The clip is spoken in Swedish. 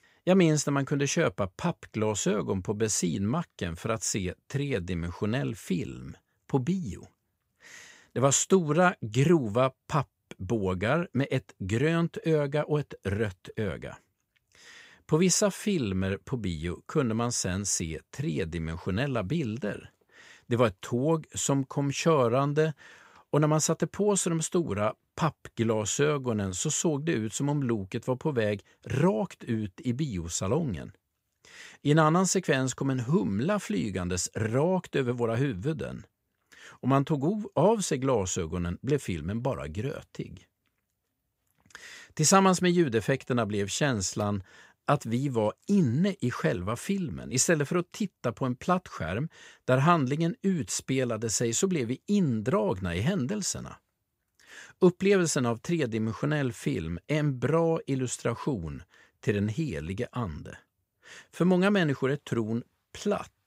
Jag minns när man kunde köpa pappglasögon på bensinmacken för att se tredimensionell film på bio. Det var stora, grova pappbågar med ett grönt öga och ett rött öga. På vissa filmer på bio kunde man sedan se tredimensionella bilder. Det var ett tåg som kom körande och när man satte på sig de stora pappglasögonen så såg det ut som om loket var på väg rakt ut i biosalongen. I en annan sekvens kom en humla flygandes rakt över våra huvuden. Om man tog av sig glasögonen blev filmen bara grötig. Tillsammans med ljudeffekterna blev känslan att vi var inne i själva filmen. Istället för att titta på en platt skärm där handlingen utspelade sig så blev vi indragna i händelserna. Upplevelsen av tredimensionell film är en bra illustration till den helige Ande. För många människor är tron platt.